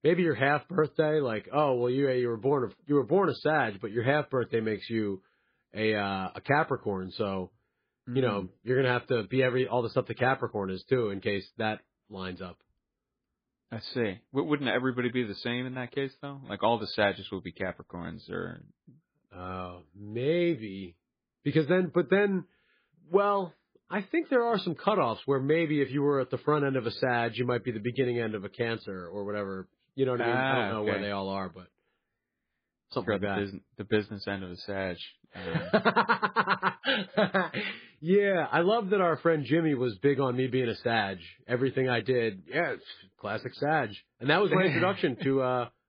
maybe your half birthday, like, oh well you, you were born of, you were born a sag, but your half birthday makes you a uh, a Capricorn, so you mm-hmm. know, you're gonna have to be every all the stuff the Capricorn is too in case that lines up. I see. wouldn't everybody be the same in that case though? Like all the sages will be Capricorns or uh maybe. Because then but then well, I think there are some cutoffs where maybe if you were at the front end of a Sage, you might be the beginning end of a Cancer or whatever. You know what ah, I mean? I don't know okay. where they all are, but. Something You're like the that. Bus- the business end of a SAG. Um. yeah. I love that our friend Jimmy was big on me being a SAG. Everything I did, yeah, classic SAG. And that was my introduction to